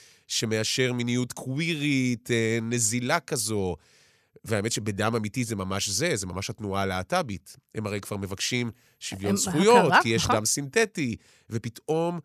שמאשר מיניות קווירית, נזילה כזו, והאמת שבדם אמיתי זה ממש זה, זה ממש התנועה הלהטבית. הם הרי כבר מבקשים שוויון זכויות, בהכרה כי יש אחר. דם סינתטי, ופתאום